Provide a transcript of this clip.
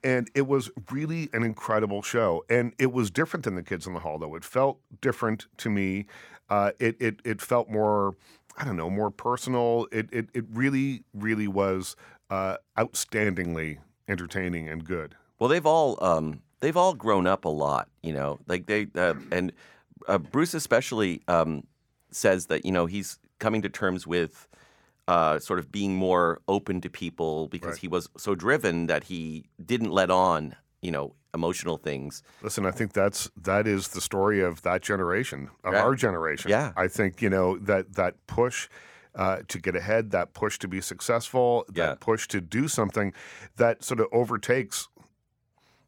and it was really an incredible show. And it was different than the kids in the hall, though. It felt different to me. Uh, it, it it felt more, I don't know, more personal. It it, it really really was uh, outstandingly entertaining and good. Well, they've all um, they've all grown up a lot, you know. Like they uh, and. Uh, Bruce especially um, says that you know he's coming to terms with uh, sort of being more open to people because right. he was so driven that he didn't let on you know emotional things. Listen, I think that's that is the story of that generation of yeah. our generation. Yeah, I think you know that that push uh, to get ahead, that push to be successful, that yeah. push to do something that sort of overtakes